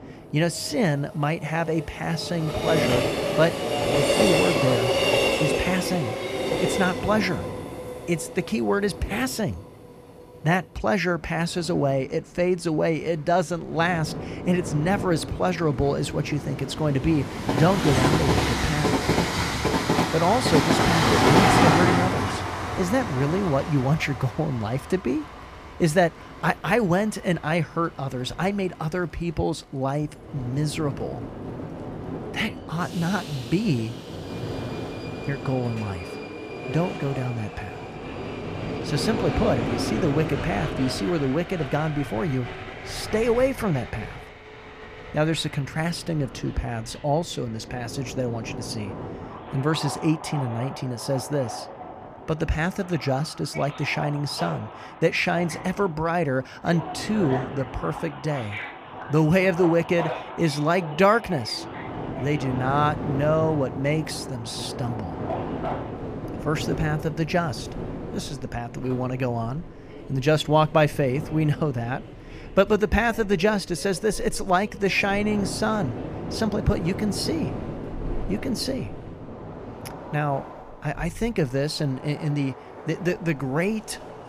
you know sin might have a passing pleasure but the key word there is passing it's not pleasure it's the key word is passing that pleasure passes away. It fades away. It doesn't last. And it's never as pleasurable as what you think it's going to be. Don't go down the wicked path. But also, this path that leads to hurting others, is that really what you want your goal in life to be? Is that I, I went and I hurt others? I made other people's life miserable. That ought not be your goal in life. Don't go down that path. So, simply put, if you see the wicked path, if you see where the wicked have gone before you, stay away from that path. Now, there's a contrasting of two paths also in this passage that I want you to see. In verses 18 and 19, it says this But the path of the just is like the shining sun that shines ever brighter unto the perfect day. The way of the wicked is like darkness, they do not know what makes them stumble. First, the path of the just. This is the path that we want to go on, and the just walk by faith. We know that, but but the path of the justice says this. It's like the shining sun. Simply put, you can see, you can see. Now I, I think of this, and in, in, in the, the, the the great